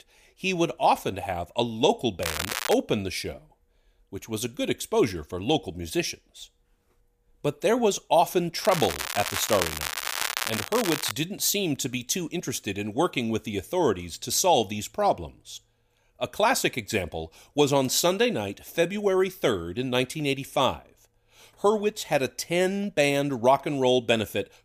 he would often have a local band open the show, which was a good exposure for local musicians but there was often trouble at the starry night and hurwitz didn't seem to be too interested in working with the authorities to solve these problems a classic example was on sunday night february third in nineteen eighty five hurwitz had a ten band rock and roll benefit